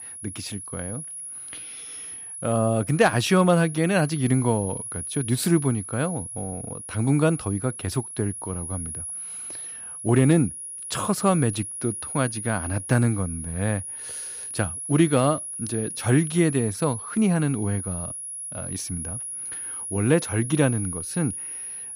느끼실 거예요. 어, 근데 아쉬워만 하기에는 아직 이런 것 같죠. 뉴스를 보니까요, 어, 당분간 더위가 계속될 거라고 합니다. 올해는 처서 매직도 통하지가 않았다는 건데, 자, 우리가 이제 절기에 대해서 흔히 하는 오해가 있습니다. 원래 절기라는 것은